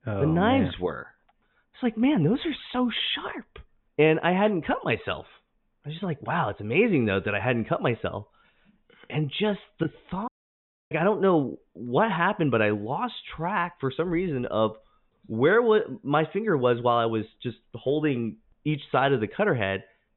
the knives man. were. It's like, man, those are so sharp. And I hadn't cut myself. I was just like, wow, it's amazing, though, that I hadn't cut myself. And just the thought like, I don't know what happened, but I lost track for some reason of where my finger was while I was just holding each side of the cutter head,